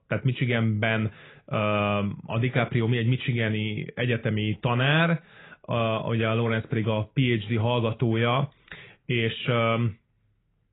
tehát Michiganben a DiCaprio, mi egy Michigani egyetemi tanár, ugye a Lawrence pedig a PhD hallgatója, és